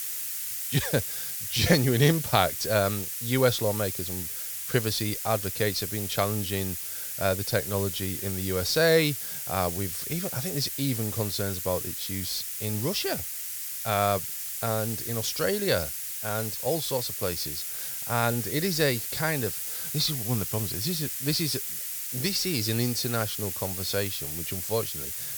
genuine impact um, US lawmakers and privacy advocates have been challenging uh, the technology in the USA uh, we even I think there's even concerns about its use in Russia uh, and in Australia and all sorts of places and it is a kind of this is one of the problems this is this is this is, this is an international conversation which unfortunately